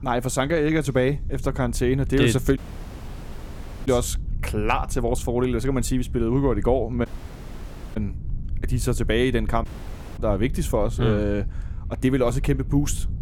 Nej for Sange er ikke tilbage efter karantæne, og det er det, jo selvfølgelig også klar til vores fordel. Så kan man sige, at vi spillede udgået i går, men at de er så tilbage i den kamp, der er vigtigst for os. Mm. Øh, og det vil også et kæmpe boost